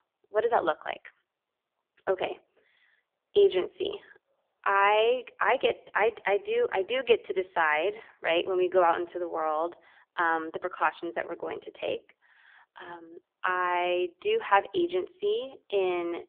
what does that look like? Okay, agency. I, I get I, I do i do get to decide right when we go out into the world um, the precautions that we're going to take um, i do have agency in